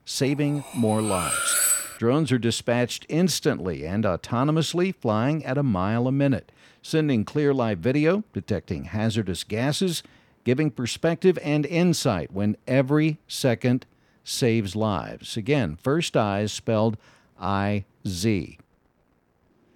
saving more lives drones are dispatched instantly and autonomously flying at a mile a minute sending clear live video detecting hazardous gases giving perspective and insight when every second saves lives again first eyes spelled I-Z. i